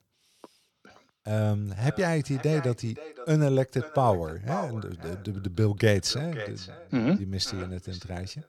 um, heb jij het idee dat die unelected power hè, de, de, de Bill Gates hè, de, mm-hmm. die miste je net in het rijtje